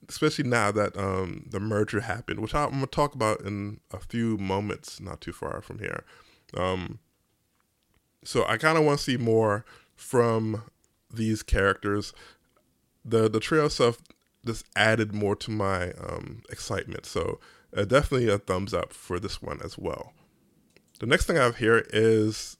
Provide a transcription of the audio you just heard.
especially now that um, the merger happened, which I'm gonna talk about in a few moments, not too far from here. Um, so I kind of want to see more from these characters. The the trio stuff just added more to my um, excitement. So uh, definitely a thumbs up for this one as well. The next thing I have here is